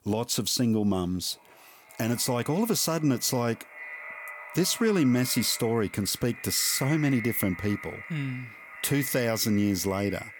Lots of single mums, and it's like all of a sudden, it's like this really messy story can speak to so many different people. Mm. 2000 years later.